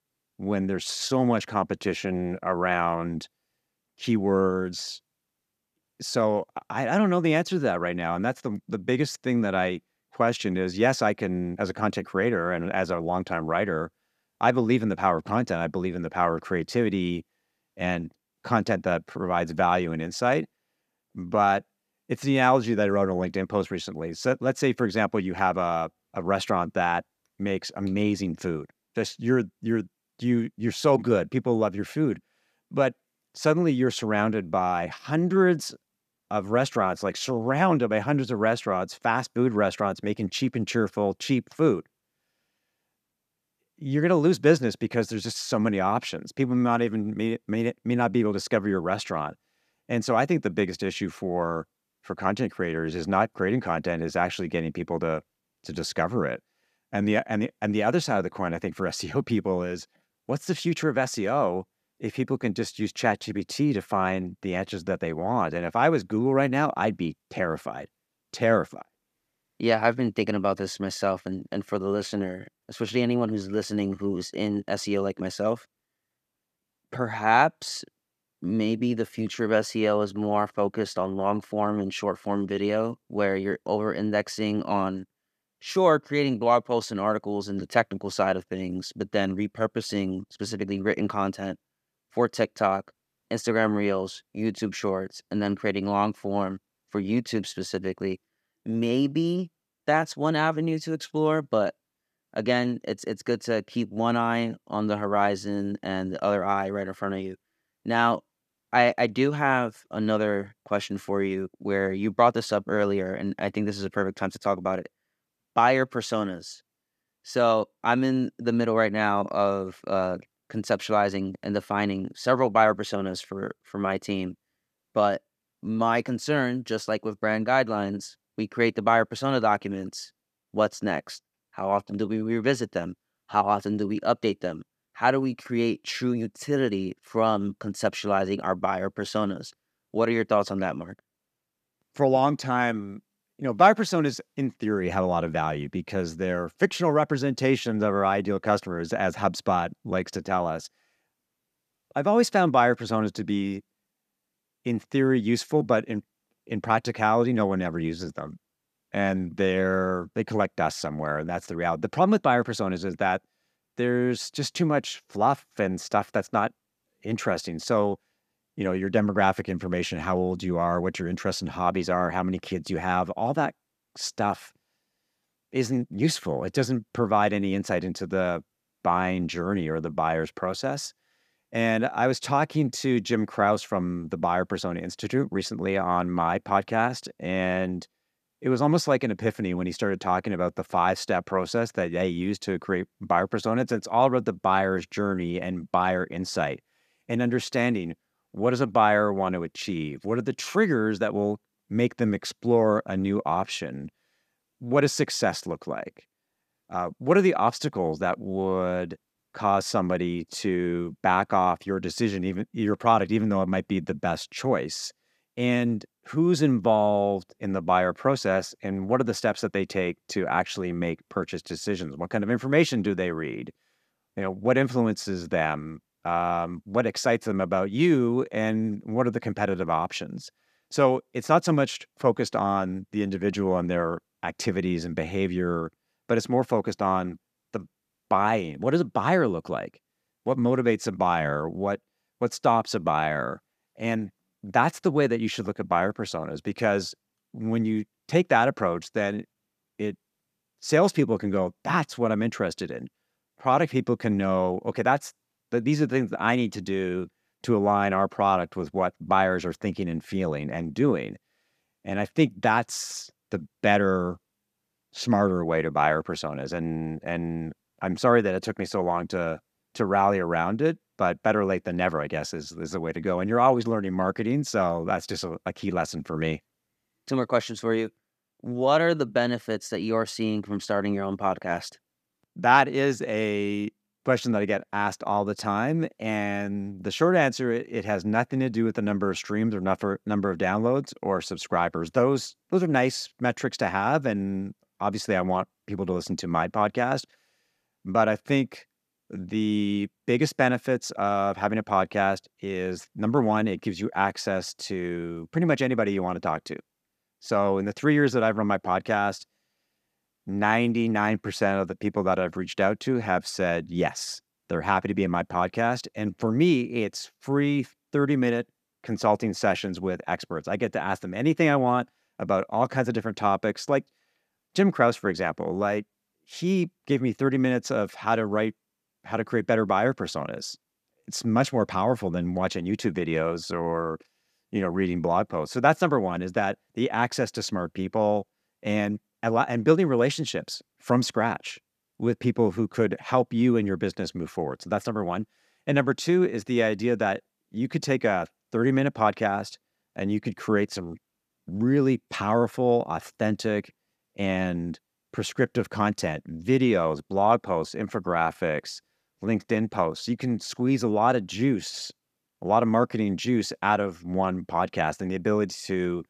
when there's so much competition around keywords? So, I, I don't know the answer to that right now. And that's the, the biggest thing that I questioned is yes, I can, as a content creator and as a longtime writer, I believe in the power of content. I believe in the power of creativity and content that provides value and insight. But it's the analogy that I wrote on a LinkedIn post recently. so let's say for example, you have a, a restaurant that makes amazing food Just you're you're you you're so good, people love your food, but suddenly you're surrounded by hundreds of restaurants like surrounded by hundreds of restaurants, fast food restaurants making cheap and cheerful, cheap food. You're gonna lose business because there's just so many options. people may not even may, may, may not be able to discover your restaurant. and so I think the biggest issue for for content creators is not creating content, is actually getting people to to discover it. And the and the, and the other side of the coin I think for SEO people is what's the future of SEO if people can just use Chat to find the answers that they want? And if I was Google right now, I'd be terrified. Terrified. Yeah, I've been thinking about this myself and and for the listener, especially anyone who's listening who's in SEO like myself, perhaps Maybe the future of SEO is more focused on long form and short form video where you're over indexing on sure creating blog posts and articles and the technical side of things, but then repurposing specifically written content for TikTok, Instagram reels, YouTube shorts, and then creating long form for YouTube specifically. Maybe that's one avenue to explore, but again, it's it's good to keep one eye on the horizon and the other eye right in front of you. Now I, I do have another question for you where you brought this up earlier, and I think this is a perfect time to talk about it. Buyer personas. So I'm in the middle right now of uh, conceptualizing and defining several buyer personas for, for my team. But my concern, just like with brand guidelines, we create the buyer persona documents. What's next? How often do we revisit them? How often do we update them? How do we create true utility from conceptualizing our buyer personas? What are your thoughts on that, Mark? For a long time, you know, buyer personas in theory have a lot of value because they're fictional representations of our ideal customers, as HubSpot likes to tell us. I've always found buyer personas to be in theory useful, but in in practicality, no one ever uses them. And they're they collect dust somewhere. And that's the reality. The problem with buyer personas is that. There's just too much fluff and stuff that's not interesting. So, you know, your demographic information, how old you are, what your interests and hobbies are, how many kids you have, all that stuff isn't useful. It doesn't provide any insight into the buying journey or the buyer's process. And I was talking to Jim Krause from the Buyer Persona Institute recently on my podcast and it was almost like an epiphany when he started talking about the five-step process that they use to create buyer personas. It's all about the buyer's journey and buyer insight, and understanding what does a buyer want to achieve, what are the triggers that will make them explore a new option, what does success look like, uh, what are the obstacles that would cause somebody to back off your decision, even your product, even though it might be the best choice. And who's involved in the buyer process, and what are the steps that they take to actually make purchase decisions? What kind of information do they read? You know, what influences them? Um, what excites them about you? And what are the competitive options? So it's not so much focused on the individual and their activities and behavior, but it's more focused on the buying. What does a buyer look like? What motivates a buyer? What what stops a buyer? And that's the way that you should look at buyer personas, because when you take that approach, then it, salespeople can go, that's what I'm interested in. Product people can know, okay, that's, that these are the things that I need to do to align our product with what buyers are thinking and feeling and doing. And I think that's the better, smarter way to buyer personas. And, and I'm sorry that it took me so long to, to rally around it. But better late than never, I guess, is, is the way to go. And you're always learning marketing. So that's just a, a key lesson for me. Two more questions for you. What are the benefits that you're seeing from starting your own podcast? That is a question that I get asked all the time. And the short answer, it, it has nothing to do with the number of streams or number, number of downloads or subscribers. Those, those are nice metrics to have. And obviously, I want people to listen to my podcast. But I think the biggest benefits of having a podcast is number one it gives you access to pretty much anybody you want to talk to so in the three years that i've run my podcast 99% of the people that i've reached out to have said yes they're happy to be in my podcast and for me it's free 30 minute consulting sessions with experts i get to ask them anything i want about all kinds of different topics like jim krause for example like he gave me 30 minutes of how to write how to create better buyer personas it's much more powerful than watching youtube videos or you know reading blog posts so that's number one is that the access to smart people and and building relationships from scratch with people who could help you and your business move forward so that's number one and number two is the idea that you could take a 30 minute podcast and you could create some really powerful authentic and prescriptive content videos blog posts infographics LinkedIn posts, you can squeeze a lot of juice, a lot of marketing juice out of one podcast and the ability to